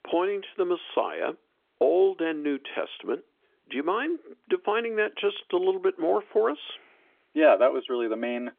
pointing to the Messiah, Old and New Testament. Do you mind defining that just a little bit more for us? Yeah, that was really the main